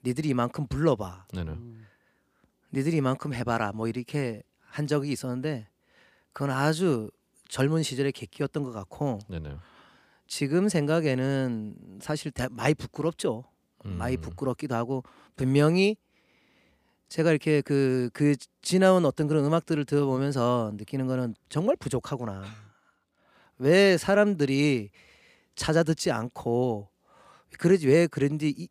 니들이 이만큼 불러봐. 네네. 니들이 이만큼 해봐라. 뭐 이렇게 한 적이 있었는데 그건 아주 젊은 시절의 개끼였던 것 같고 네네. 지금 생각에는 사실 많이 부끄럽죠. 많이 부끄럽기도 하고, 음. 분명히 제가 이렇게 그, 그 지나온 어떤 그런 음악들을 들어보면서 느끼는 거는 정말 부족하구나. 음. 왜 사람들이 찾아듣지 않고, 그러지, 왜 그런지